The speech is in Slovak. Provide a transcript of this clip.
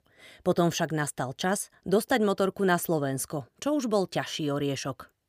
Potom však nastal čas dostať motorku na Slovensko, čo už bol ťažší oriešok.